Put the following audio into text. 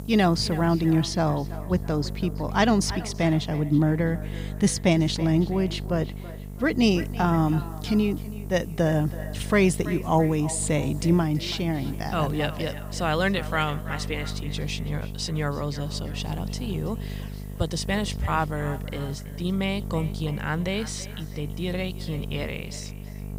you know, surrounding yourself with those people. I don't speak Spanish. I would murder the Spanish language. But, Brittany, um, can you, the the phrase that you always say, do you mind sharing that? Oh, yeah. Yep. So I learned it from my Spanish teacher, Senora Rosa. So shout out to you. But the Spanish proverb is, dime con quien andes y te dire quien eres.